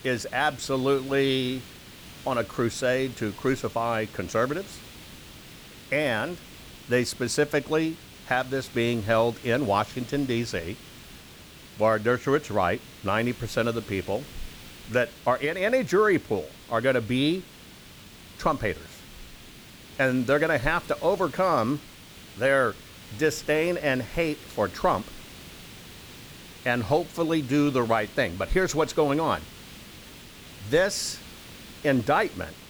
is absolutely on a crusade to crucify conservatives. And they specifically have this being held in Washington, D.C. Bar Dershowitz, right? 90% of the people. That are in any jury pool are going to be Trump haters. And they're going to have to overcome their disdain and hate for Trump and hopefully do the right thing. But here's what's going on this indictment,